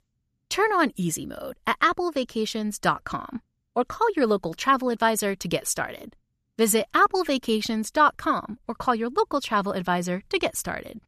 Turn on easy mode at applevacations.com or call your local travel advisor to get started. Visit applevacations.com or call your local travel advisor to get started.